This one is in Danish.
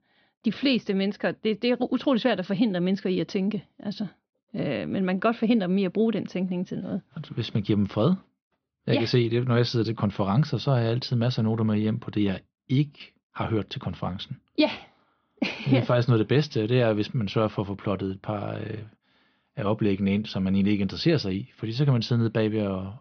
de fleste mennesker, det, det er utrolig svært at forhindre mennesker i at tænke, altså, øh, men man kan godt forhindre dem i at bruge den tænkning til noget. Altså, hvis man giver dem fred? Jeg ja. kan se, når jeg sidder til konferencer, så har jeg altid masser af noter med hjem på det, jeg ikke har hørt til konferencen. Ja, Ja. Det er faktisk noget af det bedste, det er, hvis man sørger for at få plottet et par øh, af oplæggene ind, som man egentlig ikke interesserer sig i. Fordi så kan man sidde nede bagved og,